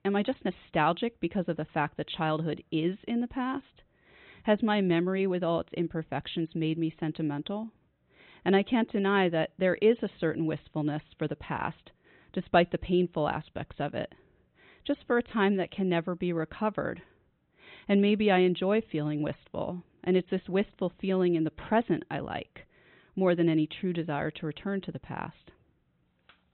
Am I just nostalgic because of the fact that childhood is in the past? Has my memory, with all its imperfections, made me sentimental? And I can't deny that there is a certain wistfulness for the past, despite the painful aspects of it, just for a time that can never be recovered. And maybe I enjoy feeling wistful, and it's this wistful feeling in the present I like more than any true desire to return to the past.